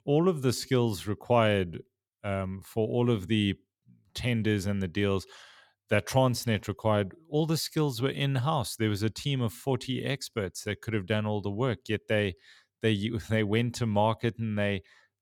all of the skills required um, for all of the tenders and the deals that Transnet required, all the skills were in house. There was a team of forty experts that could have done all the work. Yet they, they, they went to market and they.